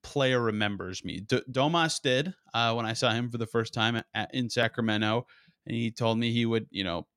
player remembers me. D- Domas did uh, when I saw him for the first time at, at, in Sacramento, and he told me he would, you know,